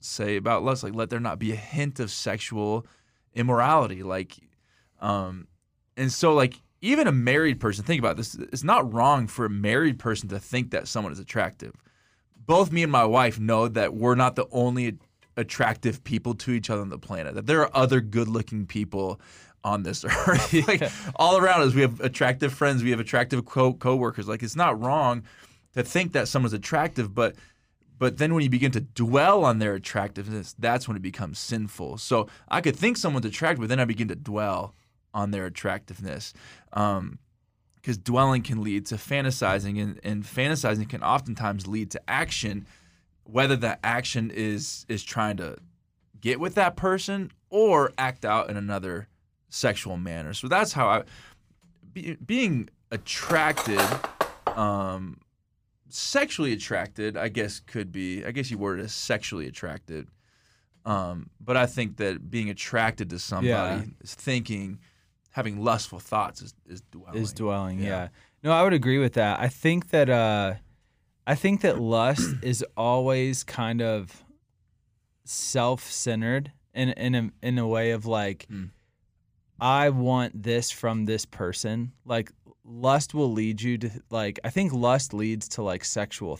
Say about lust like, let there not be a hint of sexual immorality. Like, um, and so, like, even a married person think about this it's not wrong for a married person to think that someone is attractive. Both me and my wife know that we're not the only attractive people to each other on the planet, that there are other good looking people on this earth, like, all around us. We have attractive friends, we have attractive co workers. Like, it's not wrong to think that someone's attractive, but but then when you begin to dwell on their attractiveness that's when it becomes sinful so i could think someone's attractive but then i begin to dwell on their attractiveness because um, dwelling can lead to fantasizing and, and fantasizing can oftentimes lead to action whether that action is is trying to get with that person or act out in another sexual manner so that's how i be, being attracted um Sexually attracted, I guess could be I guess you worded it as sexually attracted. Um but I think that being attracted to somebody yeah. is thinking, having lustful thoughts is, is dwelling. Is dwelling, yeah. yeah. No, I would agree with that. I think that uh I think that lust is always kind of self centered in in a, in a way of like hmm. I want this from this person. Like Lust will lead you to like I think lust leads to like sexual